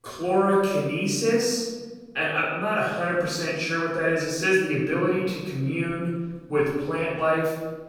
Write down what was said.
chlorokinesis, and I'm not 100% sure what that is. It says the ability to commune with plant life